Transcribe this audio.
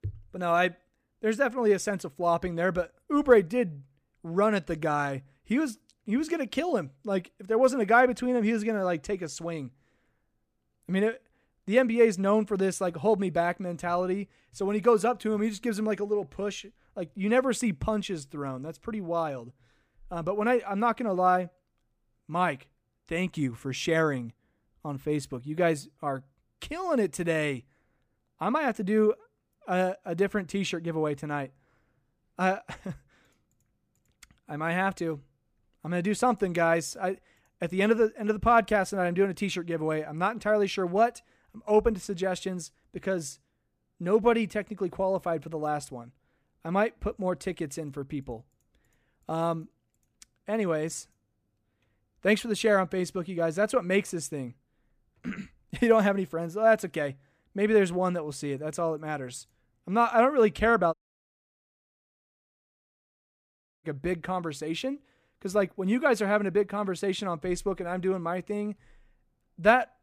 but no, I. There's definitely a sense of flopping there. But Ubre did run at the guy. He was he was gonna kill him. Like if there wasn't a guy between them, he was gonna like take a swing. I mean it. The NBA is known for this, like hold me back mentality. So when he goes up to him, he just gives him like a little push. Like you never see punches thrown. That's pretty wild. Uh, but when I, I'm not gonna lie, Mike, thank you for sharing on Facebook. You guys are killing it today. I might have to do a, a different T-shirt giveaway tonight. I, uh, I might have to. I'm gonna do something, guys. I at the end of the end of the podcast tonight. I'm doing a T-shirt giveaway. I'm not entirely sure what i'm open to suggestions because nobody technically qualified for the last one i might put more tickets in for people um anyways thanks for the share on facebook you guys that's what makes this thing you don't have any friends well, that's okay maybe there's one that will see it that's all that matters i'm not i don't really care about like a big conversation because like when you guys are having a big conversation on facebook and i'm doing my thing that